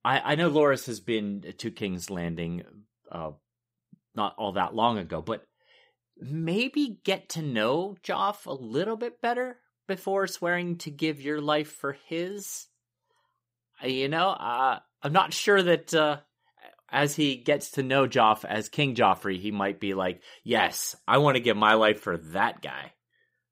I, I know Loris has been to King's Landing uh, not all that long ago, but maybe get to know Joff a little bit better before swearing to give your life for his. You know, uh, I'm not sure that. Uh, as he gets to know Joff as King Joffrey, he might be like, "Yes, I want to give my life for that guy."